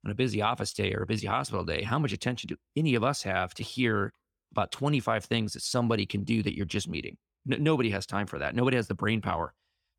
on a busy office day or a busy hospital day, how much attention do any of us have to hear about 25 things that somebody can do that you're just meeting? N- nobody has time for that. Nobody has the brain power